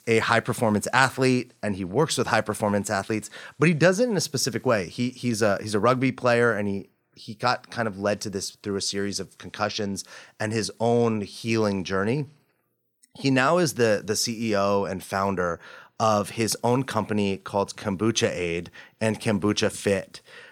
a high performance athlete, and he works with high performance athletes, but he does it in a specific way. He he's a he's a rugby player, and he he got kind of led to this through a series of concussions and his own healing journey. He now is the the CEO and founder. Of his own company called Kombucha Aid and Kombucha Fit.